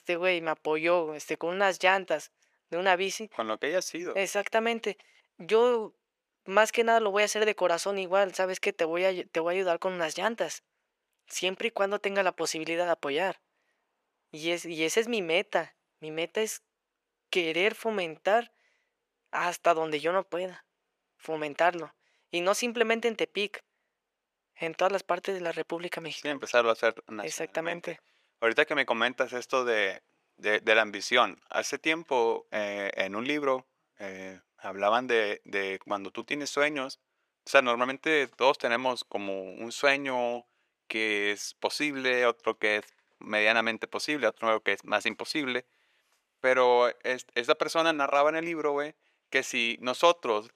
güey, este me apoyó este, con unas llantas de una bici. Con lo que haya sido. Exactamente. Yo más que nada lo voy a hacer de corazón igual. ¿Sabes que te, te voy a ayudar con unas llantas. Siempre y cuando tenga la posibilidad de apoyar. Y, es, y esa es mi meta. Mi meta es querer fomentar hasta donde yo no pueda fomentarlo y no simplemente en Tepic en todas las partes de la República Mexicana sí, empezarlo a hacer una... exactamente ahorita que me comentas esto de, de, de la ambición hace tiempo eh, en un libro eh, hablaban de, de cuando tú tienes sueños o sea normalmente todos tenemos como un sueño que es posible otro que es medianamente posible otro que es más imposible pero es, esta persona narraba en el libro wey, que si nosotros